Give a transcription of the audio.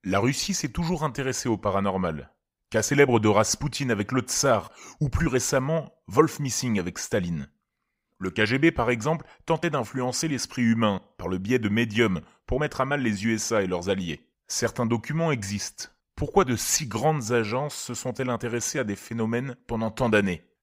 La Russie s'est toujours intéressée au paranormal. Cas célèbre de Raspoutine avec le Tsar, ou plus récemment, Wolf Missing avec Staline. Le KGB, par exemple, tentait d'influencer l'esprit humain, par le biais de médiums, pour mettre à mal les USA et leurs alliés. Certains documents existent. Pourquoi de si grandes agences se sont elles intéressées à des phénomènes pendant tant d'années